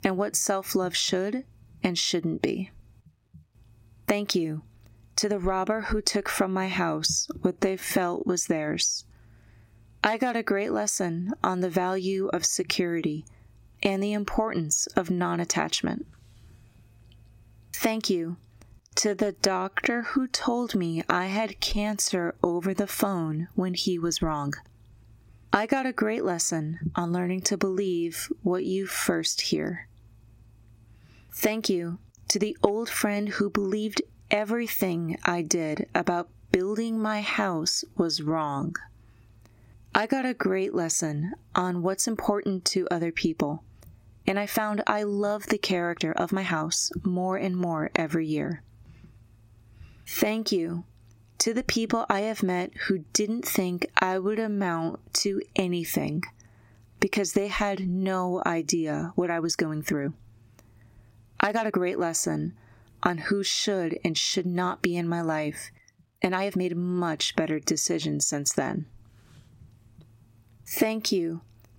and what self love should and shouldn't be. Thank you to the robber who took from my house what they felt was theirs. I got a great lesson on the value of security and the importance of non attachment. Thank you to the doctor who told me I had cancer over the phone when he was wrong. I got a great lesson on learning to believe what you first hear. Thank you to the old friend who believed everything I did about building my house was wrong. I got a great lesson on what's important to other people. And I found I love the character of my house more and more every year. Thank you to the people I have met who didn't think I would amount to anything because they had no idea what I was going through. I got a great lesson on who should and should not be in my life, and I have made much better decisions since then. Thank you.